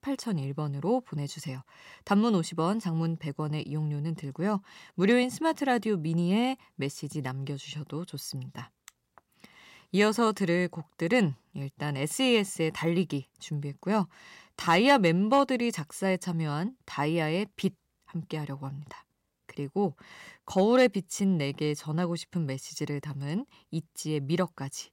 8001번으로 보내주세요. 단문 50원, 장문 100원의 이용료는 들고요. 무료인 스마트 라디오 미니에 메시지 남겨주셔도 좋습니다. 이어서 들을 곡들은 일단 SES의 달리기 준비했고요. 다이아 멤버들이 작사에 참여한 다이아의 빛 함께하려고 합니다. 그리고 거울에 비친 내게 전하고 싶은 메시지를 담은 잇지의 미러까지